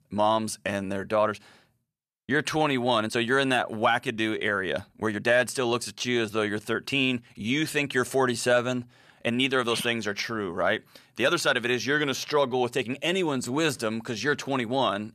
moms and their daughters. You're 21, and so you're in that wackadoo area where your dad still looks at you as though you're 13. You think you're 47 and neither of those things are true right the other side of it is you're going to struggle with taking anyone's wisdom because you're 21